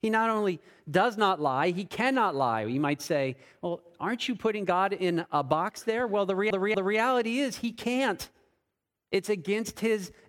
He not only does not lie, he cannot lie. You might say, Well, aren't you putting God in a box there? Well, the reality is, he can't. It's against his